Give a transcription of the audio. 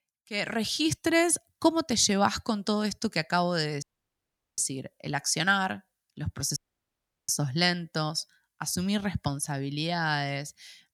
que registres. ¿Cómo te llevas con todo esto que acabo de decir? El accionar, los procesos lentos, asumir responsabilidades,